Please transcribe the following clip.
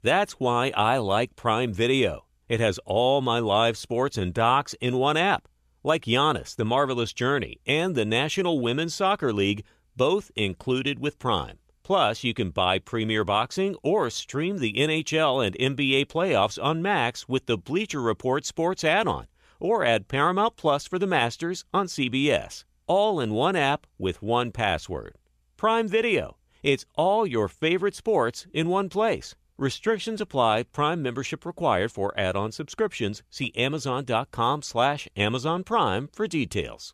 That's why I like Prime Video. It has all my live sports and docs in one app, like Giannis the Marvelous Journey and the National Women's Soccer League, both included with Prime. Plus, you can buy Premier Boxing or stream the NHL and NBA playoffs on Max with the Bleacher Report Sports add-on. Or add Paramount Plus for the Masters on CBS. All in one app with one password. Prime Video. It's all your favorite sports in one place. Restrictions apply. Prime membership required for add on subscriptions. See Amazon.com slash Amazon Prime for details.